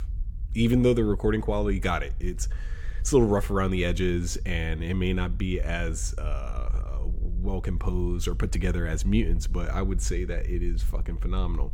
even though the recording quality got it it's it's a little rough around the edges and it may not be as uh, well composed or put together as mutants but i would say that it is fucking phenomenal